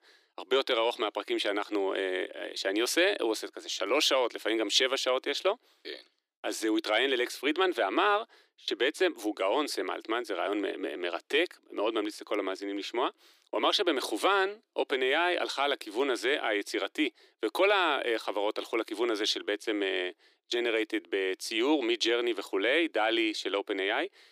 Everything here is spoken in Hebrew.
הרבה יותר ארוך מהפרקים שאנחנו, שאני עושה, הוא עושה כזה שלוש שעות, לפעמים גם שבע שעות יש לו. כן. אז הוא התראיין ללקס פרידמן ואמר שבעצם, והוא גאון סם אלטמן, זה ריאיון מ- מ- מרתק, מאוד ממליץ לכל המאזינים לשמוע, הוא אמר שבמכוון Open AI הלכה לכיוון הזה היצירתי, וכל החברות הלכו לכיוון הזה של בעצם... generated בציור, mid ג'רני וכולי, דלי של open איי,